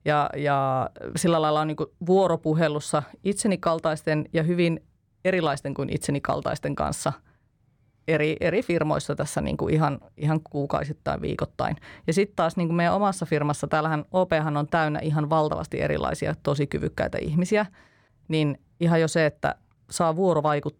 ja, ja sillä lailla on niin vuoropuhelussa itseni kaltaisten ja hyvin erilaisten kuin itseni kaltaisten kanssa eri, eri firmoissa tässä niin kuin ihan, ihan kuukausittain viikoittain. Ja sitten taas niin kuin meidän omassa firmassa, täällähän opehan on täynnä ihan valtavasti erilaisia tosi kyvykkäitä ihmisiä, niin ihan jo se, että saa